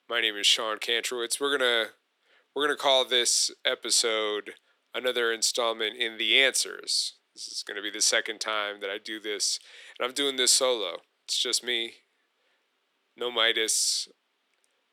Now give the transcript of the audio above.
My name is Sean Cantrowitz. We're gonna we're gonna call this episode another installment in the answers. This is gonna be the second time that I do this, and I'm doing this solo. It's just me. No Midas.